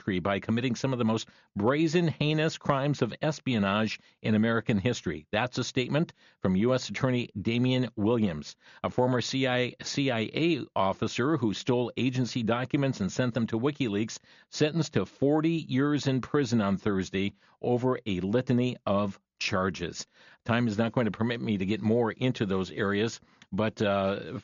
by committing some of the most brazen heinous crimes of espionage in american history that's a statement from us attorney damian williams a former cia officer who stole agency documents and sent them to wikileaks sentenced to 40 years in prison on thursday over a litany of charges. time is not going to permit me to get more into those areas. But, uh,